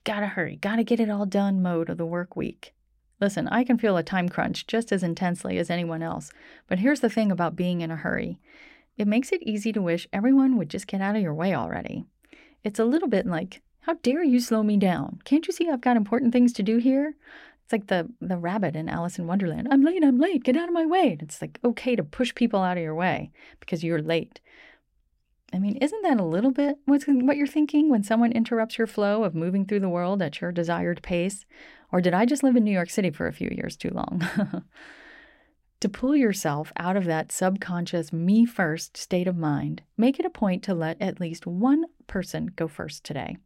gotta hurry, gotta get it all done mode of the work week. Listen, I can feel a time crunch just as intensely as anyone else, but here's the thing about being in a hurry. It makes it easy to wish everyone would just get out of your way already. It's a little bit like, how dare you slow me down? Can't you see I've got important things to do here? It's like the the rabbit in Alice in Wonderland. I'm late, I'm late. Get out of my way. And it's like okay to push people out of your way because you're late. I mean, isn't that a little bit what's what you're thinking when someone interrupts your flow of moving through the world at your desired pace? Or did I just live in New York City for a few years too long? To pull yourself out of that subconscious me first state of mind, make it a point to let at least one person go first today.